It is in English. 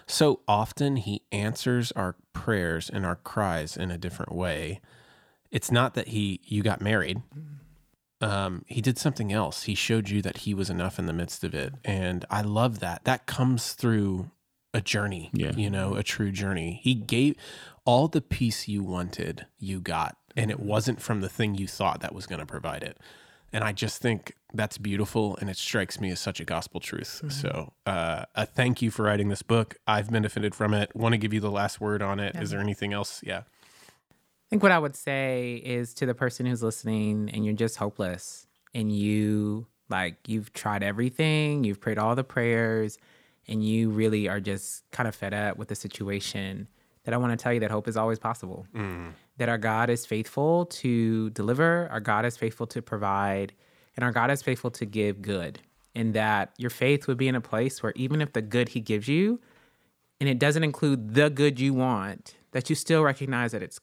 so often, He answers our prayers and our cries in a different way. It's not that He, you got married. Um, he did something else. He showed you that He was enough in the midst of it. And I love that. That comes through a journey, yeah. you know, a true journey. He gave all the peace you wanted, you got. And it wasn't from the thing you thought that was going to provide it. And I just think that's beautiful and it strikes me as such a gospel truth mm-hmm. so uh, a thank you for writing this book i've benefited from it want to give you the last word on it mm-hmm. is there anything else yeah i think what i would say is to the person who's listening and you're just hopeless and you like you've tried everything you've prayed all the prayers and you really are just kind of fed up with the situation that i want to tell you that hope is always possible mm. that our god is faithful to deliver our god is faithful to provide and our God is faithful to give good, and that your faith would be in a place where even if the good He gives you, and it doesn't include the good you want, that you still recognize that it's